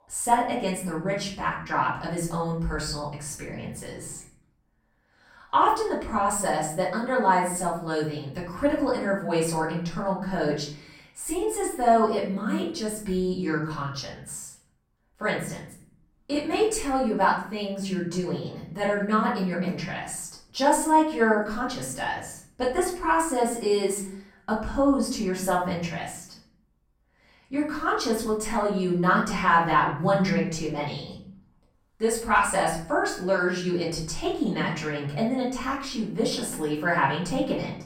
set against the rich backdrop of his own personal experiences. Often, the process that underlies self loathing, the critical inner voice, or internal coach, seems as though it might just be your conscience. For instance, it may tell you about things you're doing that are not in your interest, just like your conscience does. But this process is opposed to your self interest. Your conscience will tell you not to have that one drink too many. This process first lures you into taking that drink and then attacks you viciously for having taken it.